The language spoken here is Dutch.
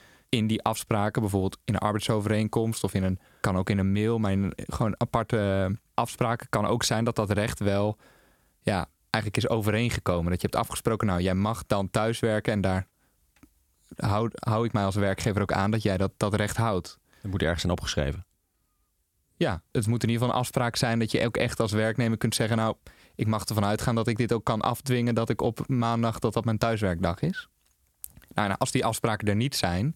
in die afspraken, bijvoorbeeld in een arbeidsovereenkomst... of in een, kan ook in een mail, maar in een, gewoon aparte afspraken... kan ook zijn dat dat recht wel... Ja, Eigenlijk is overeengekomen dat je hebt afgesproken, nou, jij mag dan thuiswerken en daar hou, hou ik mij als werkgever ook aan dat jij dat, dat recht houdt. Dat moet ergens opgeschreven Ja, het moet in ieder geval een afspraak zijn dat je ook echt als werknemer kunt zeggen, nou, ik mag ervan uitgaan dat ik dit ook kan afdwingen dat ik op maandag dat dat mijn thuiswerkdag is. Nou, als die afspraken er niet zijn,